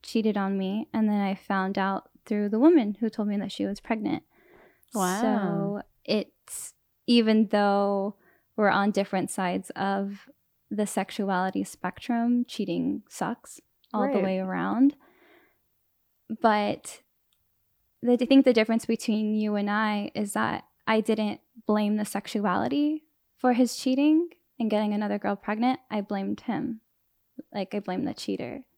cheated on me, and then I found out through the woman who told me that she was pregnant. Wow. So it's even though we're on different sides of the sexuality spectrum, cheating sucks all right. the way around. But the, I think the difference between you and I is that I didn't blame the sexuality for his cheating and getting another girl pregnant, I blamed him. Like I blame the cheater